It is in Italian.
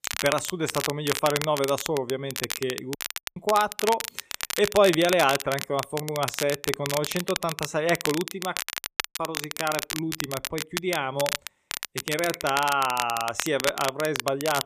per assurdo è stato meglio fare il 9 da solo, ovviamente che 11 in 4. E poi via le altre, anche una Formula 7 con 986. Ecco l'ultima fa rosicare, l'ultima, e poi chiudiamo. E che in realtà sì, avrei